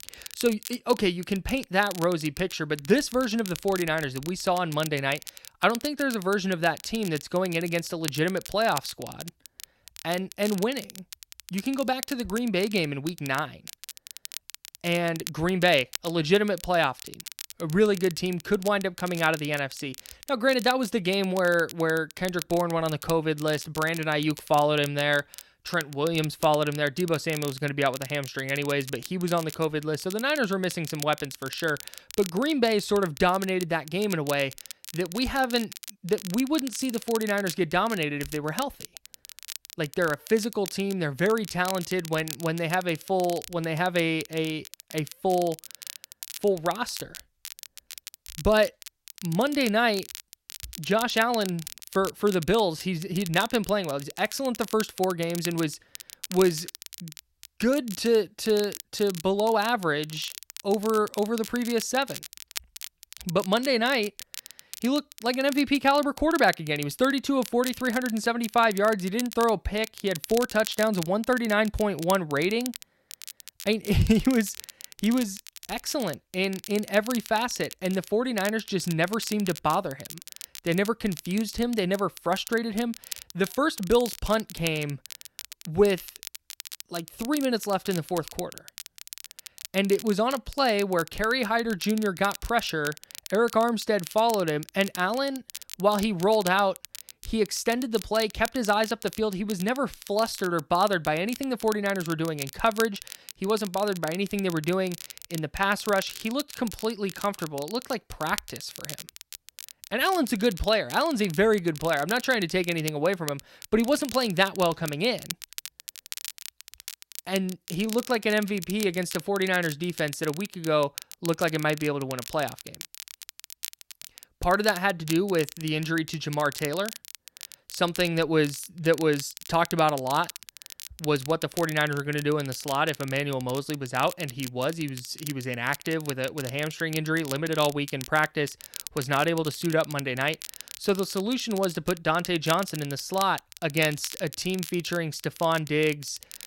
so okay you can paint that rosy picture but this version of the 49ers that we saw on monday night i don't think there's a version of that team that's going in against a legitimate playoff squad and and winning you can go back to the green bay game in week 9 and green bay a legitimate playoff team a really good team could wind up coming out of the NFC. Now granted that was the game where where Kendrick Bourne went on the COVID list. Brandon Ayuk followed him there. Trent Williams followed him there. Debo Samuel was gonna be out with a hamstring anyways, but he was on the COVID list. So the Niners were missing some weapons for sure. But Green Bay sort of dominated that game in a way that we haven't that we wouldn't see the 49ers get dominated if they were healthy. Like they're a physical team, they're very talented when when they have a full when they have a a, a full full roster. But Monday night, Josh Allen for for the Bills, he's he'd not been playing well. He's excellent the first four games and was was good to to to below average over over the previous seven. But Monday night, he looked like an MVP caliber quarterback again. He was thirty two of forty three hundred and seventy five yards. He didn't throw a pick. He had four touchdowns. A one thirty nine point one rating. I mean, he was he was excellent in in every facet and the 49ers just never seemed to bother him they never confused him they never frustrated him the first bill's punt came with like three minutes left in the fourth quarter and it was on a play where kerry hyder junior got pressure eric armstead followed him and allen while he rolled out he extended the play, kept his eyes up the field. He was never flustered or bothered by anything the 49ers were doing in coverage. He wasn't bothered by anything they were doing in the pass rush. He looked completely comfortable. It looked like practice for him. And Allen's a good player. Allen's a very good player. I'm not trying to take anything away from him, but he wasn't playing that well coming in. And he looked like an MVP against a 49ers defense that a week ago looked like it might be able to win a playoff game. Part of that had to do with the injury to Jamar Taylor something that was that was talked about a lot was what the 49ers were going to do in the slot if emmanuel mosley was out and he was he was he was inactive with a with a hamstring injury limited all week in practice was not able to suit up monday night so the solution was to put dante johnson in the slot against a team featuring stefan diggs